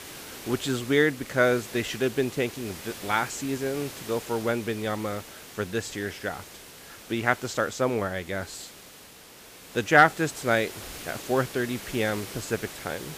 which is weird because they should have been tanking th- last season to go for Wen Binyama for this year's draft. But you have to start somewhere, I guess. The draft is tonight at 4:30 p.m. Pacific time.